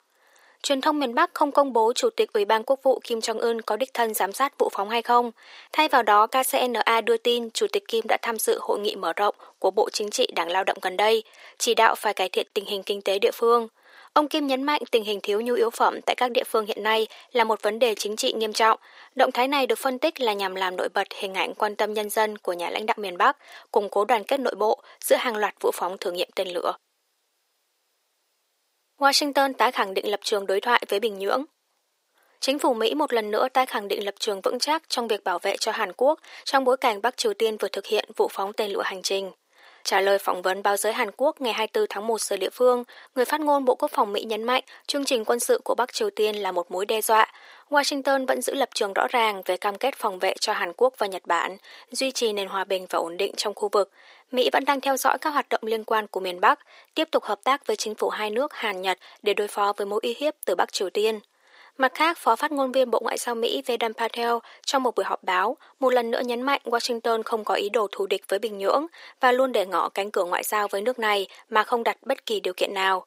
truyền thông miền Bắc không công bố Chủ tịch Ủy ban Quốc vụ Kim Trong Ưn có đích thân giám sát vụ phóng hay không. Thay vào đó, KCNA đưa tin Chủ tịch Kim đã tham dự hội nghị mở rộng của Bộ Chính trị Đảng Lao động gần đây, chỉ đạo phải cải thiện tình hình kinh tế địa phương. Ông Kim nhấn mạnh tình hình thiếu nhu yếu phẩm tại các địa phương hiện nay là một vấn đề chính trị nghiêm trọng. Động thái này được phân tích là nhằm làm nổi bật hình ảnh quan tâm nhân dân của nhà lãnh đạo miền Bắc, củng cố đoàn kết nội bộ giữa hàng loạt vụ phóng thử nghiệm tên lửa. Washington tái khẳng định lập trường đối thoại với Bình Nhưỡng. Chính phủ Mỹ một lần nữa tái khẳng định lập trường vững chắc trong việc bảo vệ cho Hàn Quốc trong bối cảnh Bắc Triều Tiên vừa thực hiện vụ phóng tên lửa hành trình. Trả lời phỏng vấn báo giới Hàn Quốc ngày 24 tháng 1 giờ địa phương, người phát ngôn Bộ Quốc phòng Mỹ nhấn mạnh chương trình quân sự của Bắc Triều Tiên là một mối đe dọa. Washington vẫn giữ lập trường rõ ràng về cam kết phòng vệ cho Hàn Quốc và Nhật Bản, duy trì nền hòa bình và ổn định trong khu vực, Mỹ vẫn đang theo dõi các hoạt động liên quan của miền Bắc, tiếp tục hợp tác với chính phủ hai nước Hàn Nhật để đối phó với mối uy hiếp từ Bắc Triều Tiên. Mặt khác, phó phát ngôn viên Bộ ngoại giao Mỹ Vedan Patel trong một buổi họp báo một lần nữa nhấn mạnh Washington không có ý đồ thù địch với Bình Nhưỡng và luôn để ngỏ cánh cửa ngoại giao với nước này mà không đặt bất kỳ điều kiện nào.